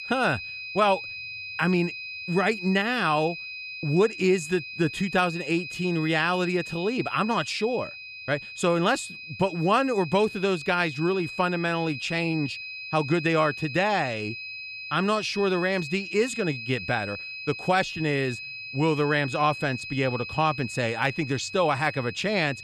"Huh?" Well, I mean, right now, what is the the 2018 reality of Talib? I'm not sure, right? So unless, but one or both of those guys really fundamentally change how good they are today. I'm not sure the Rams D is going to get better. The question is will the Rams offense be able to compensate? I think there's still a heck of a chance.